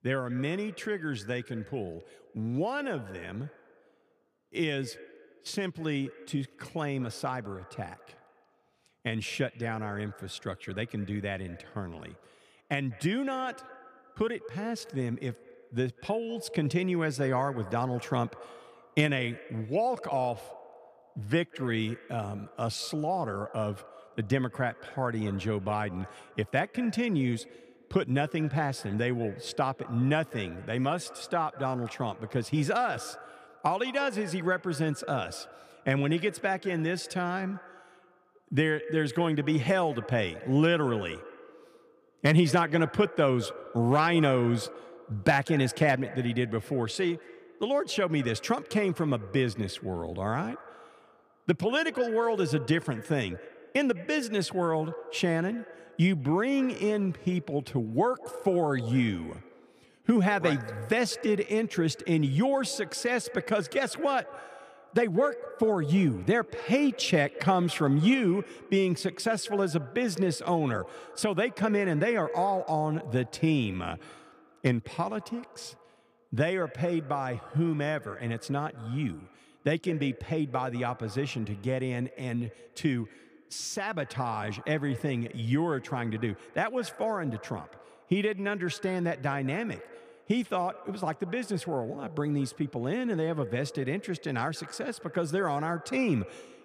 There are many triggers they can pull. One of them is simply to claim a cyber attack and shut down our infrastructure. They can do that internally. And do not put it past them if the polls continue as they are with Donald Trump in a walk off. Victory, um, a slaughter of the Democrat Party and Joe Biden. If that continues, put nothing past him. They will stop at nothing. They must stop Donald Trump because he's us. All he does is he represents us. And when he gets back in this time, there, there's going to be hell to pay, literally. And he's not going to put those rhinos back in his cabinet that he did before. See, the Lord showed me this. Trump came from a business world, all right? The political world is a different thing. In the business world, Shannon, you bring in people to work for you who have right. a vested interest in your success because guess what? They work for you. Their paycheck comes from you being successful as a business owner. So they come in and they are all on the team. In politics, they are paid by whomever, and it's not you. They can be paid by the opposition to get in and to sabotage everything you're trying to do. That was foreign to Trump. He didn't understand that dynamic. He thought it was like the business world. Well, I bring these people in and they have a vested interest in our success because they're on our team.